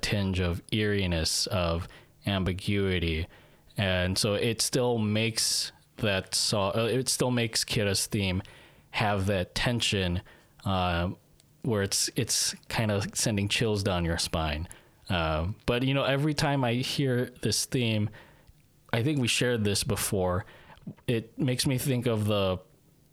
tinge of eeriness, of ambiguity, and so it still makes that saw. It still makes Kiras theme have that tension, uh, where it's it's kind of sending chills down your spine. Uh, but you know, every time I hear this theme, I think we shared this before. It makes me think of the.